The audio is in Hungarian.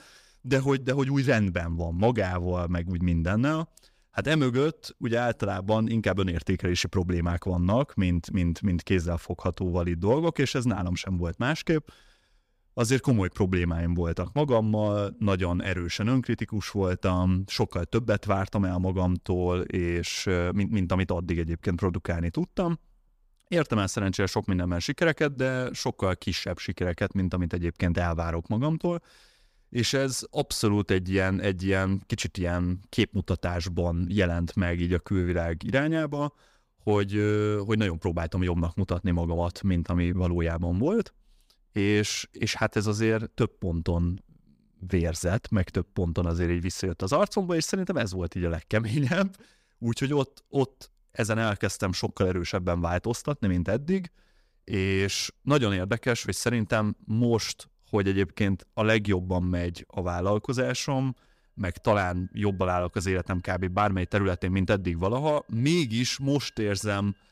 de hogy, de hogy úgy rendben van magával, meg úgy mindennel. Hát emögött ugye általában inkább önértékelési problémák vannak, mint, mint, mint kézzel dolgok, és ez nálam sem volt másképp azért komoly problémáim voltak magammal, nagyon erősen önkritikus voltam, sokkal többet vártam el magamtól, és mint, mint, amit addig egyébként produkálni tudtam. Értem el szerencsére sok mindenben sikereket, de sokkal kisebb sikereket, mint amit egyébként elvárok magamtól, és ez abszolút egy ilyen, egy ilyen kicsit ilyen képmutatásban jelent meg így a külvilág irányába, hogy, hogy nagyon próbáltam jobbnak mutatni magamat, mint ami valójában volt. És, és, hát ez azért több ponton vérzett, meg több ponton azért így visszajött az arcomba, és szerintem ez volt így a legkeményebb. Úgyhogy ott, ott ezen elkezdtem sokkal erősebben változtatni, mint eddig, és nagyon érdekes, hogy szerintem most, hogy egyébként a legjobban megy a vállalkozásom, meg talán jobban állok az életem kb. bármely területén, mint eddig valaha, mégis most érzem,